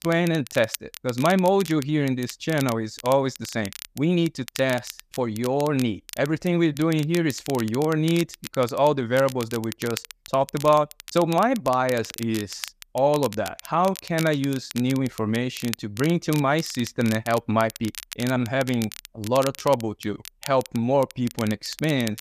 plan and test it because my module here in this channel is always the same. We need to test for your need. Everything we're doing here is for your needs because all the variables that we just talked about. So my bias is all of that. How can I use new information to bring to my system and help my people? And I'm having a lot of trouble to help more people and expand